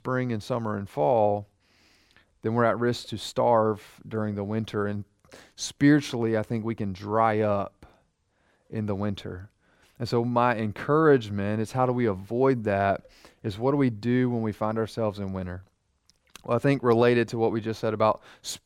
and summer and fall, then we're at risk to starve during the winter. And spiritually, I think we can dry up in the winter. And so, my encouragement is how do we avoid that? Is what do we do when we find ourselves in winter? Well, I think related to what we just said about